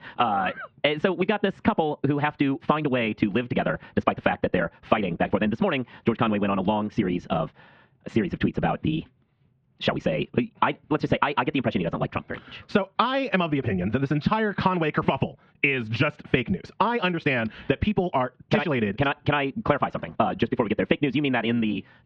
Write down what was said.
Uh... And so we've got this couple who have to find a way to live together despite the fact that they're fighting back and forth. And this morning, George Conway went on a long series of a series of tweets about the, shall we say, I let's just say I, I get the impression he doesn't like Trump very much. So I am of the opinion that this entire Conway kerfuffle is just fake news. I understand that people are. Can I, can I can I clarify something uh, just before we get there? Fake news. You mean that in the.